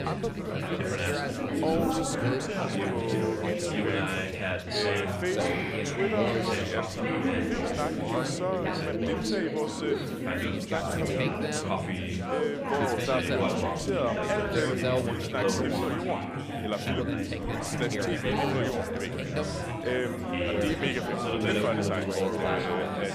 andre lytter at finde os. Og så skriv til os på Instagram, øh, Facebook, Twitter, hvor vi alle sammen hedder Filmsnak. Og så kan man deltage i vores øh, Filmsnak Community. Øh, hvor der bliver diskuteret om alt mellem filmsnaks himmel og jord, eller film tv himmel og jord, jeg ved ikke, hvad det hedder. Øh, og det er mega fedt. Kæft for det sejt, øh,